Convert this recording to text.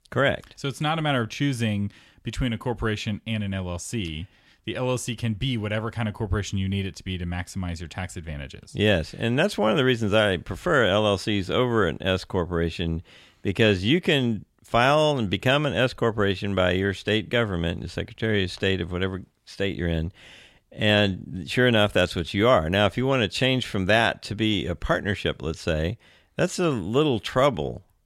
Correct. So it's not a matter of choosing between a corporation and an LLC. The LLC can be whatever kind of corporation you need it to be to maximize your tax advantages. Yes. And that's one of the reasons I prefer LLCs over an S corporation because you can file and become an S corporation by your state government, the Secretary of State of whatever state you're in. And sure enough, that's what you are. Now, if you want to change from that to be a partnership, let's say, that's a little trouble.